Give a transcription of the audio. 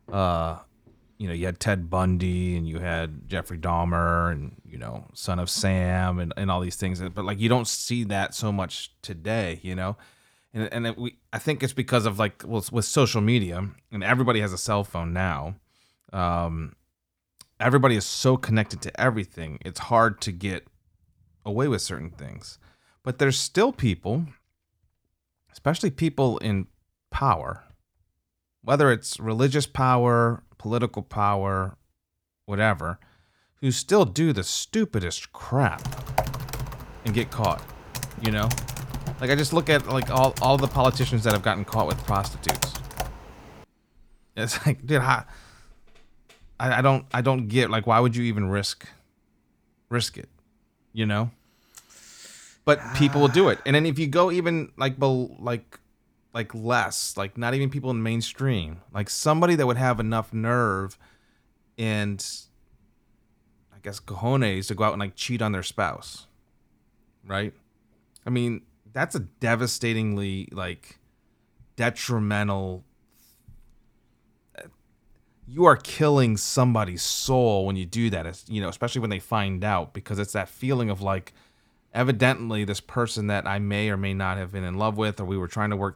you know you had Ted Bundy and you had Jeffrey Dahmer and you know son of Sam and, and all these things but like you don't see that so much today you know and, and it, we I think it's because of like well, with social media and everybody has a cell phone now um, everybody is so connected to everything it's hard to get away with certain things but there's still people especially people in power. Whether it's religious power, political power, whatever, who still do the stupidest crap and get caught, you know? Like I just look at like all, all the politicians that have gotten caught with prostitutes. It's like, dude, I, I I don't I don't get like why would you even risk risk it, you know? But uh... people will do it, and then if you go even like like. Like, less, like, not even people in the mainstream, like, somebody that would have enough nerve and I guess cojones to go out and like cheat on their spouse, right? I mean, that's a devastatingly, like, detrimental. You are killing somebody's soul when you do that, it's, you know, especially when they find out, because it's that feeling of like, Evidently, this person that I may or may not have been in love with, or we were trying to work